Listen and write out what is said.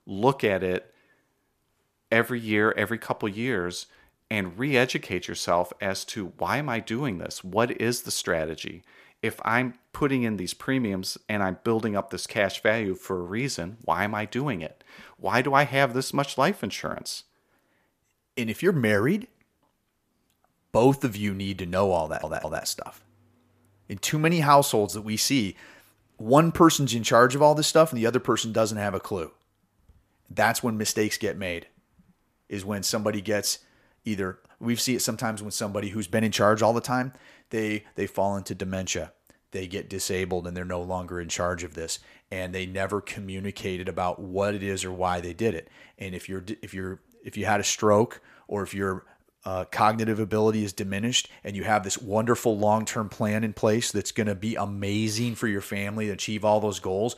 look at it every year every couple years and re-educate yourself as to why am i doing this what is the strategy if i'm putting in these premiums and i'm building up this cash value for a reason why am i doing it why do i have this much life insurance and if you're married both of you need to know all that stuff. In too many households that we see, one person's in charge of all this stuff and the other person doesn't have a clue. That's when mistakes get made. Is when somebody gets either we've seen it sometimes when somebody who's been in charge all the time, they they fall into dementia, they get disabled and they're no longer in charge of this, and they never communicated about what it is or why they did it. And if you're if you're if you had a stroke or if you're uh, cognitive ability is diminished and you have this wonderful long-term plan in place that's going to be amazing for your family to achieve all those goals